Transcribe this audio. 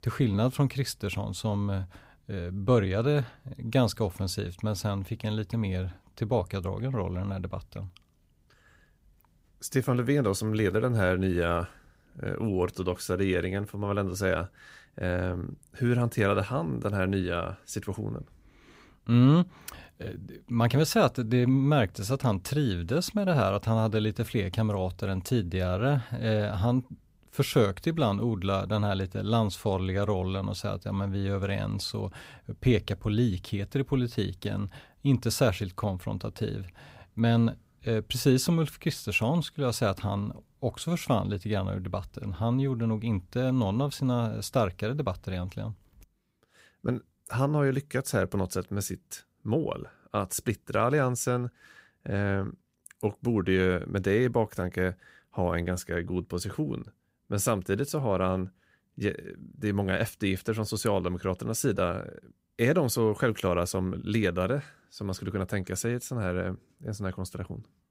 Till skillnad från Kristersson som eh, började ganska offensivt men sen fick en lite mer tillbakadragen roll i den här debatten. Stefan Löfven då som leder den här nya eh, oortodoxa regeringen får man väl ändå säga. Eh, hur hanterade han den här nya situationen? Mm. Man kan väl säga att det märktes att han trivdes med det här, att han hade lite fler kamrater än tidigare. Eh, han försökte ibland odla den här lite landsfarliga rollen och säga att ja, men vi är överens och peka på likheter i politiken. Inte särskilt konfrontativ. Men eh, precis som Ulf Kristersson skulle jag säga att han också försvann lite grann ur debatten. Han gjorde nog inte någon av sina starkare debatter egentligen. Men... Han har ju lyckats här på något sätt med sitt mål att splittra alliansen eh, och borde ju med det i baktanke ha en ganska god position. Men samtidigt så har han, det är många eftergifter från Socialdemokraternas sida, är de så självklara som ledare som man skulle kunna tänka sig i en sån här konstellation?